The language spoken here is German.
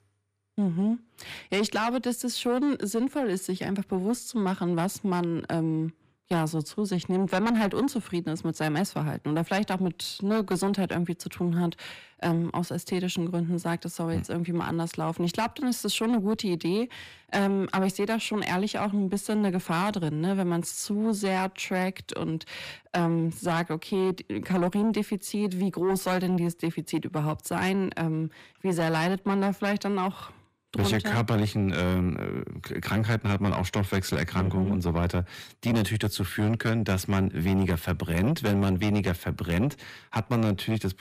Mhm. Ja, ich glaube, dass es das schon sinnvoll ist, sich einfach bewusst zu machen, was man. Ähm ja, so zu sich nimmt, wenn man halt unzufrieden ist mit seinem Essverhalten oder vielleicht auch mit ne, Gesundheit irgendwie zu tun hat, ähm, aus ästhetischen Gründen sagt, das soll jetzt irgendwie mal anders laufen. Ich glaube, dann ist das schon eine gute Idee, ähm, aber ich sehe da schon ehrlich auch ein bisschen eine Gefahr drin, ne? wenn man es zu sehr trackt und ähm, sagt, okay, Kaloriendefizit, wie groß soll denn dieses Defizit überhaupt sein? Ähm, wie sehr leidet man da vielleicht dann auch? Drunter. Welche körperlichen äh, Krankheiten hat man auch Stoffwechselerkrankungen mhm. und so weiter, die natürlich dazu führen können, dass man weniger verbrennt. Wenn man weniger verbrennt, hat man natürlich das